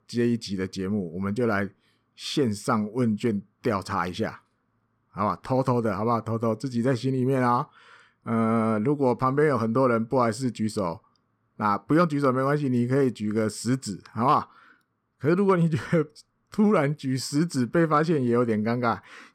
接一集的节目，我们就来线上问卷调查一下，好吧？偷偷的，好不好？偷偷自己在心里面啊。呃，如果旁边有很多人，不好意思举手，那不用举手没关系，你可以举个食指，好不好？可是如果你觉得突然举食指被发现也有点尴尬，